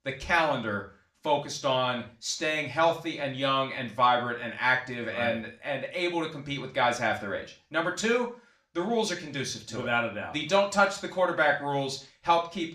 the calendar focused on staying healthy and young and vibrant and active right. and and able to compete with guys half their age. Number two. The rules are conducive to without it, without a doubt. The don't touch the quarterback rules help keep